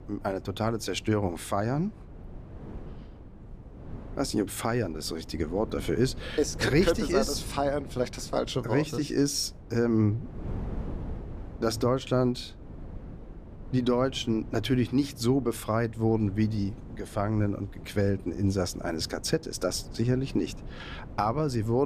eine totale Zerstörung feiern? Ich weiß nicht, ob feiern das richtige Wort dafür ist. Es könnte, richtig könnte es ist feiern vielleicht das falsche Wort. Richtig ist, ist ähm, dass Deutschland die deutschen natürlich nicht so befreit wurden wie die gefangenen und gequälten Insassen eines KZ ist das sicherlich nicht aber sie